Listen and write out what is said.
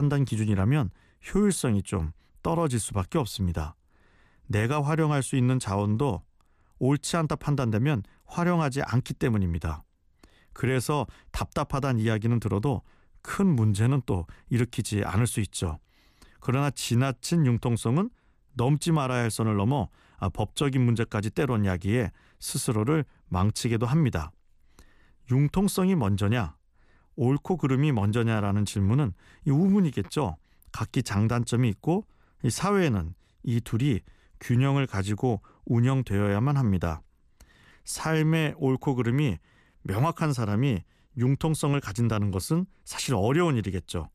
기준이라면 효율성이 좀 떨어질 수밖에 없습니다. 내가 활용할 수 있는 자원도 옳지 않다 판단되면 활용하지 않기 때문입니다. 그래서 답답하다는 이야기는 들어도 큰 문제는 또 일으키지 않을 수 있죠. 그러나 지나친 융통성은 넘지 말아야 할 선을 넘어 법적인 문제까지 때론 야기에 스스로를 망치게도 합니다. 융통성이 먼저냐? 옳고 그름이 먼저냐라는 질문은 이 우문이겠죠. 각기 장단점이 있고 사회에는 이 둘이 균형을 가지고 운영되어야만 합니다. 삶의 옳고 그름이 명확한 사람이 융통성을 가진다는 것은 사실 어려운 일이겠죠.